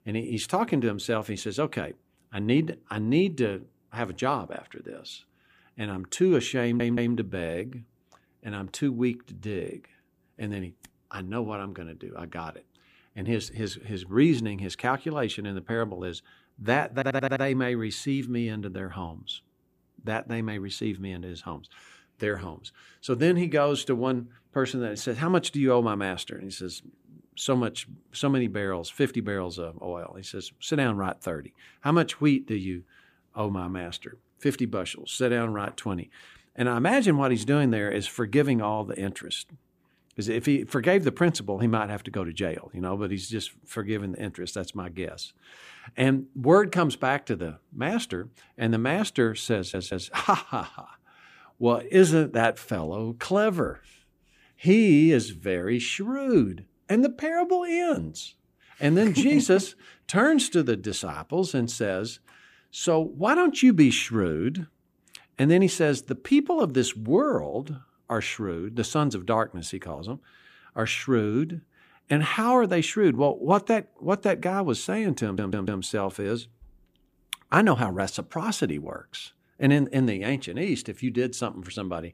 and he's talking to himself he says okay I need I need to have a job after this and I'm too ashamed to beg and I'm too weak to dig and then he I know what I'm going to do I got it and his his his reasoning his calculation in the parable is that they may receive me into their homes that they may receive me into his homes, their homes. So then he goes to one person that says, How much do you owe my master? And he says, So much, so many barrels, 50 barrels of oil. He says, Sit down, write 30. How much wheat do you owe my master? 50 bushels. Sit down, and write 20. And I imagine what he's doing there is forgiving all the interest. If he forgave the principal, he might have to go to jail, you know, but he's just forgiven the interest. That's my guess. And word comes back to the master, and the master says, Ha ha ha, well, isn't that fellow clever? He is very shrewd. And the parable ends. And then Jesus turns to the disciples and says, So why don't you be shrewd? And then he says, The people of this world are shrewd, the sons of darkness, he calls them, are shrewd. And how are they shrewd? Well what that what that guy was saying to himself is, I know how reciprocity works. And in, in the ancient East, if you did something for somebody,